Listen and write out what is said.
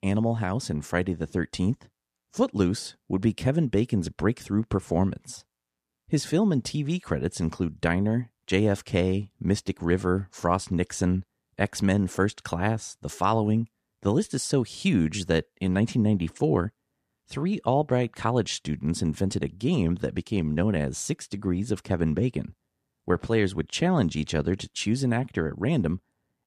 Animal House and Friday the 13th, Footloose would be Kevin Bacon's breakthrough performance. His film and TV credits include Diner, JFK, Mystic River, Frost Nixon. X Men First Class, The Following. The list is so huge that in 1994, three Albright College students invented a game that became known as Six Degrees of Kevin Bacon, where players would challenge each other to choose an actor at random